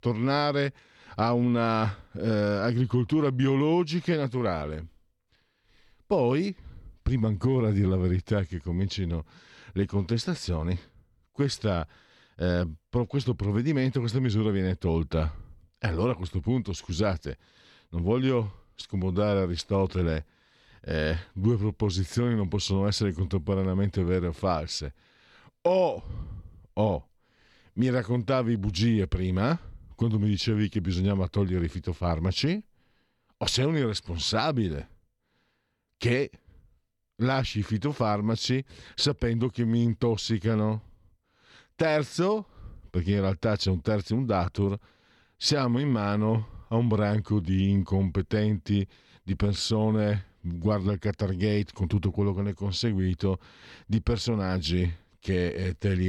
tornare a un'agricoltura eh, biologica e naturale. Poi... Prima ancora di dire la verità, che comincino le contestazioni, questa, eh, pro, questo provvedimento, questa misura viene tolta. E allora a questo punto, scusate, non voglio scomodare Aristotele, eh, due proposizioni non possono essere contemporaneamente vere o false. O, o mi raccontavi bugie prima, quando mi dicevi che bisognava togliere i fitofarmaci, o sei un irresponsabile che lasci i fitofarmaci sapendo che mi intossicano terzo perché in realtà c'è un terzo e un dator siamo in mano a un branco di incompetenti di persone guarda il catergate con tutto quello che ne è conseguito di personaggi che te li